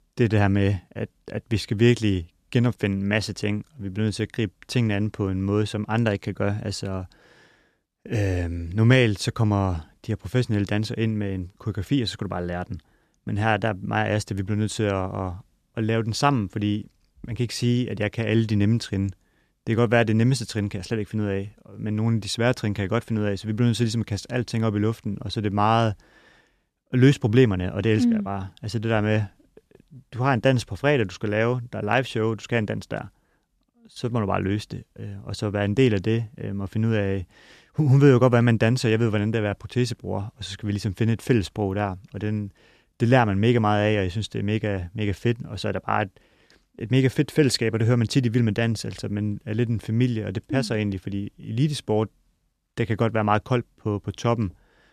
det er det her med, at, at vi skal virkelig genopfinde en masse ting, og vi bliver nødt til at gribe tingene an på en måde, som andre ikke kan gøre. Altså, øh, Normalt så kommer de her professionelle dansere ind med en koreografi, og så skulle du bare lære den. Men her der er der meget vi bliver nødt til at, at, at, at lave den sammen, fordi man kan ikke sige, at jeg kan alle de nemme trin. Det kan godt være, at det nemmeste trin kan jeg slet ikke finde ud af, men nogle af de svære trin kan jeg godt finde ud af, så vi bliver nødt til at kaste alting op i luften, og så er det meget at løse problemerne, og det elsker mm. jeg bare. Altså det der med du har en dans på fredag, du skal lave, der er live show, du skal have en dans der, så må du bare løse det, og så være en del af det, og finde ud af, hun ved jo godt, hvad man danser, og jeg ved, hvordan det er at være protesebror, og så skal vi ligesom finde et fælles der, og den, det lærer man mega meget af, og jeg synes, det er mega, mega fedt, og så er der bare et, et mega fedt fællesskab, og det hører man tit i vild med dans, altså man er lidt en familie, og det passer mm. egentlig, fordi elitesport, der kan godt være meget koldt på, på toppen,